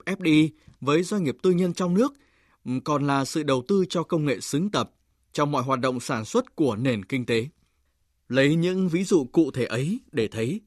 fdi với doanh nghiệp tư nhân trong nước còn là sự đầu tư cho công nghệ xứng tập trong mọi hoạt động sản xuất của nền kinh tế lấy những ví dụ cụ thể ấy để thấy